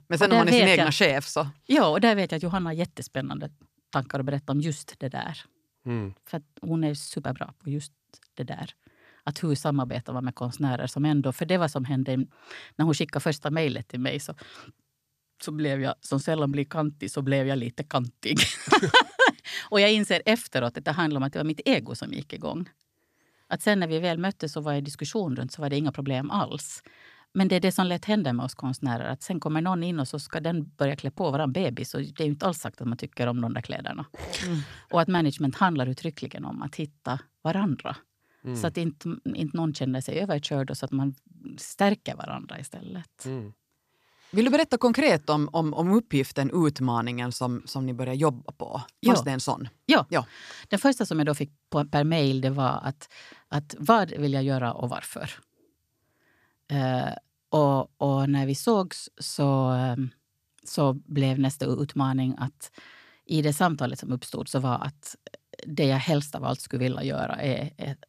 Men sen har man är sin jag... egen chef så... Ja, och där vet jag att Johanna har jättespännande tankar att berätta om just det där. Mm. För att hon är superbra på just det där. Att hur samarbetar man med konstnärer som ändå... För det var som hände När hon skickade första mejlet till mig så, så blev jag, som sällan blir kantig, så blev jag lite kantig. och Jag inser efteråt att det handlade om att det var mitt ego som gick igång. Att sen när vi väl möttes var i så var det inga problem alls. Men det är det som lätt händer med oss konstnärer. Att sen kommer någon in och så ska den börja klä på varann, bebis. Mm. Och att management handlar uttryckligen om att hitta varandra. Mm. Så att inte, inte någon känner sig överkörd och så att man stärker varandra istället. Mm. Vill du berätta konkret om, om, om uppgiften, utmaningen som, som ni började jobba på? Jo. Det en sån? Jo. Ja. Den första som jag då fick per mejl var att, att vad vill jag göra och varför? Uh, och, och när vi sågs så, så, så blev nästa utmaning att i det samtalet som uppstod så var att det jag helst av allt skulle vilja göra är,